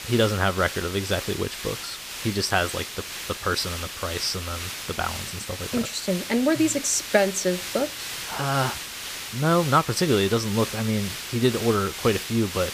he doesn't have record of exactly which books he just has like the the person and the price and then the balance and stuff like that interesting and were these expensive books uh no not particularly it doesn't look i mean he did order quite a few but